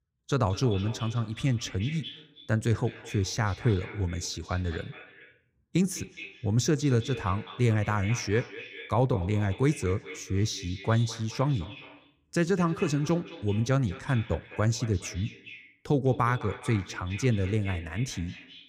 这导致我们常常一片诚意，但最后却吓退了我们喜欢的人。因此，我们设计了这堂《恋爱大人学》，搞懂恋爱规则，学习关系双赢。在这堂课程中，我们教你看懂关系的局，透过八个最常见的恋爱难题